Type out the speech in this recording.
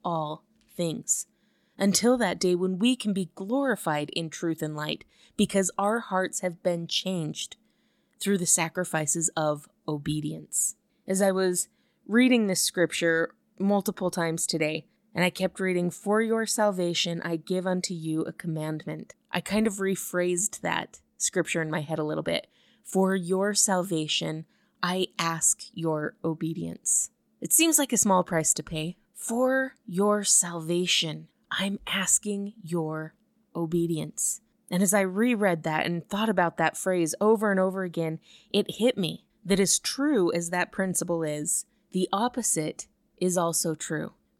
All things until that day when we can be glorified in truth and light because our hearts have been changed through the sacrifices of obedience. As I was reading this scripture multiple times today, and I kept reading, For your salvation, I give unto you a commandment. I kind of rephrased that scripture in my head a little bit For your salvation, I ask your obedience. It seems like a small price to pay for your salvation i'm asking your obedience and as i reread that and thought about that phrase over and over again it hit me that as true as that principle is the opposite is also true